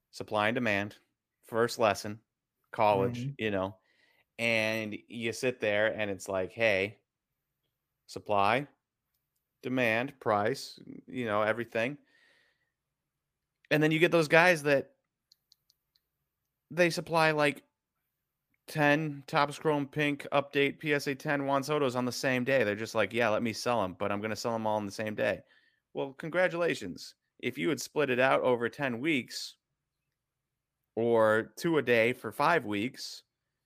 supply and demand, first lesson, college. Mm-hmm. You know, and you sit there and it's like, hey, supply, demand, price. You know everything. And then you get those guys that they supply like 10 tops, chrome, pink, update, PSA 10 Juan Sotos on the same day. They're just like, yeah, let me sell them, but I'm going to sell them all on the same day. Well, congratulations. If you had split it out over 10 weeks or two a day for five weeks,